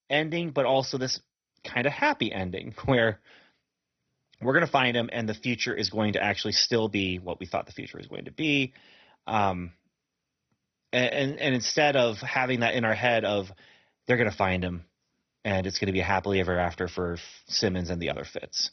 ending but also this kind of happy ending where we're going to find him and the future is going to actually still be what we thought the future was going to be um, and, and instead of having that in our head of they're going to find him and it's going to be a happily ever after for simmons and the other fits